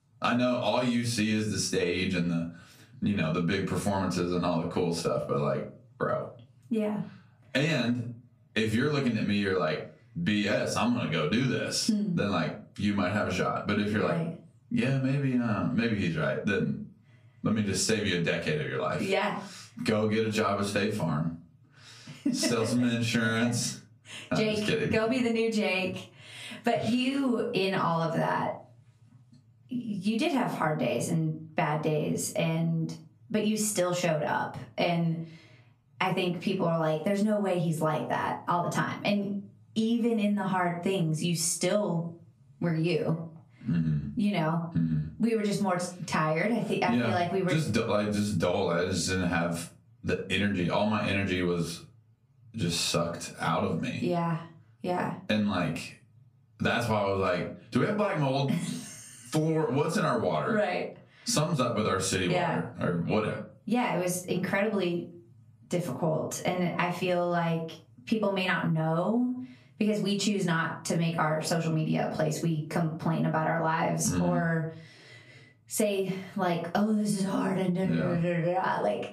do this. I know all you see is the stage and the you know, the big performances and all the cool stuff, but like, bro. Yeah. And if you're looking at me, you're like, BS, I'm going to go do this, hmm. then like, you might have a shot. But if you're right. like, yeah, maybe, uh, maybe he's right, then let me just save you a decade of your life. Yeah. Go get a job at State Farm, sell some insurance. No, Jake, I'm just kidding. go be the new Jake. But you, in all of that, you did have hard days and, Bad days, and but you still showed up, and I think people are like, "There's no way he's like that all the time." And even in the hard things, you still were you. Mm-hmm. You know, mm-hmm. we were just more tired. I think I yeah. feel like we were just dull, like just dull. I just didn't have the energy. All my energy was just sucked out of me. Yeah, yeah. And like that's why I was like, "Do we have black mold floor? What's in our water?" Right. Sums up with our city water yeah. or whatever. Yeah, it was incredibly difficult. And I feel like people may not know because we choose not to make our social media a place we complain about our lives mm-hmm. or say like, oh, this is hard and yeah. like